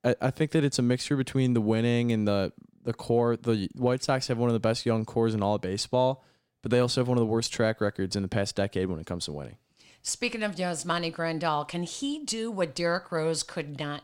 I think that it's a mixture between the winning and the the core. The White Sox have one of the best young cores in all of baseball, but they also have one of the worst track records in the past decade when it comes to winning. Speaking of Yasmani Grandal, can he do what Derrick Rose could not